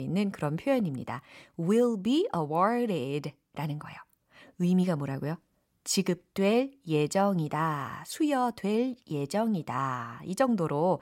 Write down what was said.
있는 그런 표현입니다 (will be awarded) 라는 거예요 의미가 뭐라고요 지급될 예정이다 수여될 예정이다 이 정도로